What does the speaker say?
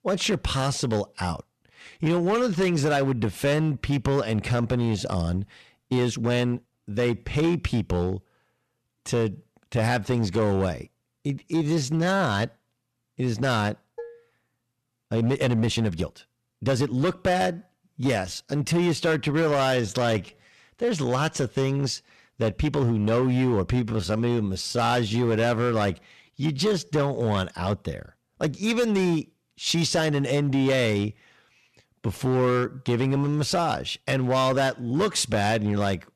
what's your possible out you know one of the things that i would defend people and companies on is when they pay people to to have things go away it, it is not it is not an admission of guilt does it look bad Yes, until you start to realize like there's lots of things that people who know you or people, somebody who massage you, whatever, like you just don't want out there. Like even the she signed an NDA before giving him a massage. And while that looks bad, and you're like,